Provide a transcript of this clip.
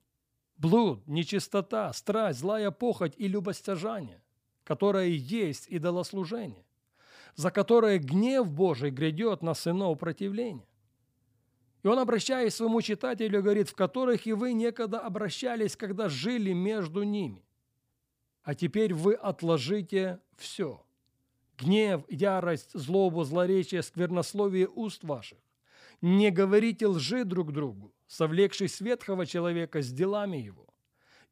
Блуд, нечистота, страсть, злая похоть и любостяжание, которое есть и дало служение, за которое гнев Божий грядет на сынов упротивления. И он, обращаясь к своему читателю, говорит, в которых и вы некогда обращались, когда жили между ними. А теперь вы отложите все. Гнев, ярость, злобу, злоречие, сквернословие уст ваших. Не говорите лжи друг другу, совлекшись светхого человека с делами его